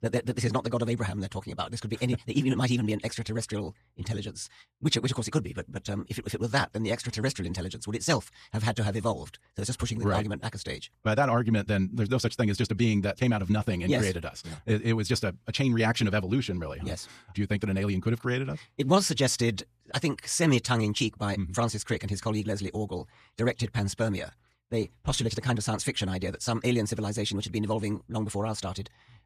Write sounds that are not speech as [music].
that, that this is not the God of Abraham they're talking about. This could be any, [laughs] they even, it might even be an extraterrestrial intelligence, which, which of course it could be. But, but um, if, it, if it were that, then the extraterrestrial intelligence would itself have had to have evolved. So it's just pushing the right. argument back a stage. By that argument, then there's no such thing as just a being that came out of nothing and yes. created us. Yeah. It, it was just a, a chain reaction of evolution, really. Huh? Yes. Do you think that an alien could have created us? It was suggested, I think, semi tongue in cheek by mm-hmm. Francis Crick and his colleague Leslie Orgel, directed Panspermia. They postulated a kind of science fiction idea that some alien civilization, which had been evolving long before ours started, uh,